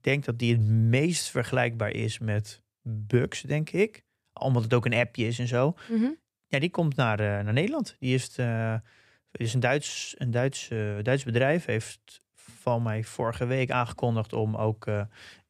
denk dat die het meest vergelijkbaar is met Bux, denk ik. Omdat het ook een appje is en zo. Uh-huh. Ja, die komt naar, uh, naar Nederland. Die is, de, is een, Duits, een Duitse, Duits bedrijf. Heeft van mij vorige week aangekondigd om ook uh,